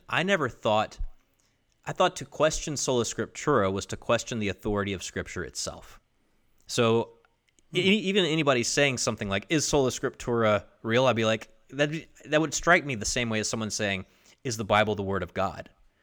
I never thought... I thought to question sola scriptura was to question the authority of Scripture itself. So... Mm-hmm. Even anybody saying something like "Is sola scriptura real?" I'd be like that. That would strike me the same way as someone saying, "Is the Bible the Word of God?"